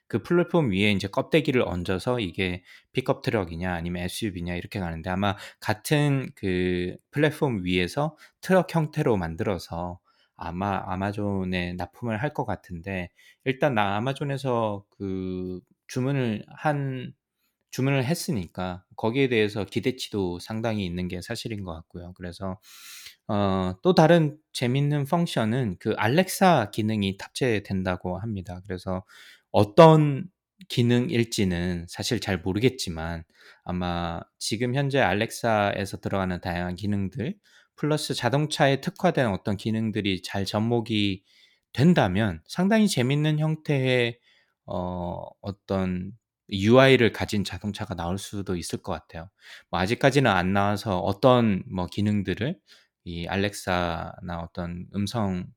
그 플랫폼 위에 이제 껍데기를 얹어서 이게 픽업 트럭이냐 아니면 SUV냐 이렇게 가는데 아마 같은 그 플랫폼 위에서 트럭 형태로 만들어서 아마 아마존에 납품을 할것 같은데 일단 나 아마존에서 그 주문을 한, 주문을 했으니까 거기에 대해서 기대치도 상당히 있는 게 사실인 것 같고요. 그래서 어, 또 다른 재밌는 펑션은 그 알렉사 기능이 탑재된다고 합니다. 그래서 어떤 기능일지는 사실 잘 모르겠지만 아마 지금 현재 알렉사에서 들어가는 다양한 기능들 플러스 자동차에 특화된 어떤 기능들이 잘 접목이 된다면 상당히 재밌는 형태의 어, 어떤 UI를 가진 자동차가 나올 수도 있을 것 같아요. 뭐 아직까지는 안 나와서 어떤 뭐 기능들을 이 알렉사나 어떤 음성